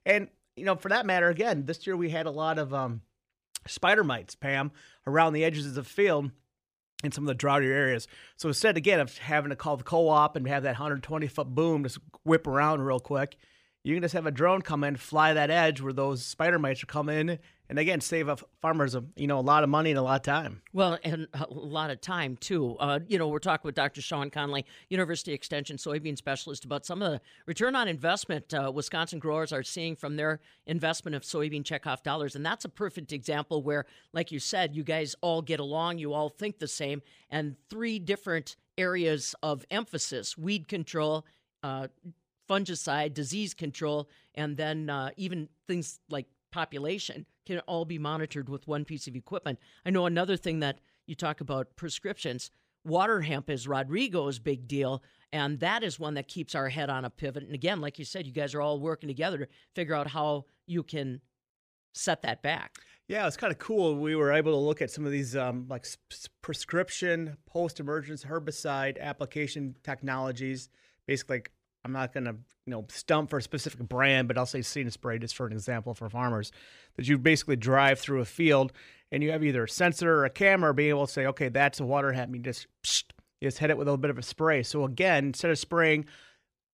and you know for that matter again this year we had a lot of um, spider mites pam around the edges of the field in some of the droughtier areas so instead again of having to call the co-op and have that 120 foot boom just whip around real quick you can just have a drone come in fly that edge where those spider mites are come in and again, save up farmer's you know a lot of money and a lot of time. Well, and a lot of time too. Uh, you know, we're talking with Dr. Sean Conley, University Extension Soybean Specialist, about some of the return on investment uh, Wisconsin growers are seeing from their investment of soybean checkoff dollars, and that's a perfect example where, like you said, you guys all get along, you all think the same, and three different areas of emphasis: weed control, uh, fungicide, disease control, and then uh, even things like. Population can all be monitored with one piece of equipment. I know another thing that you talk about prescriptions, water hemp is Rodrigo's big deal, and that is one that keeps our head on a pivot. And again, like you said, you guys are all working together to figure out how you can set that back. Yeah, it's kind of cool. We were able to look at some of these um, like prescription post emergence herbicide application technologies, basically. I'm not going to, you know, stump for a specific brand, but I'll say seed spray just for an example for farmers, that you basically drive through a field, and you have either a sensor or a camera being able to say, okay, that's a water head me just, psht, just hit it with a little bit of a spray. So again, instead of spraying